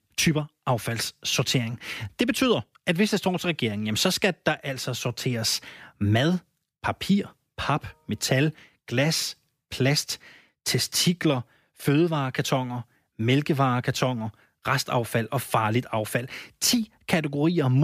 typer affaldssortering. Det betyder, at hvis det står til regeringen, jamen, så skal der altså sorteres mad, papir, pap, metal, glas, plast, testikler, fødevarekartonger, mælkevarekartonger, restaffald og farligt affald. 10 kategorier